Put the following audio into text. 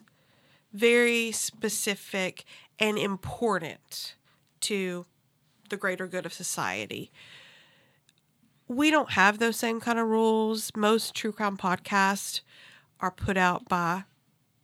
Very specific and important to. The greater good of society. We don't have those same kind of rules. Most true crime podcasts are put out by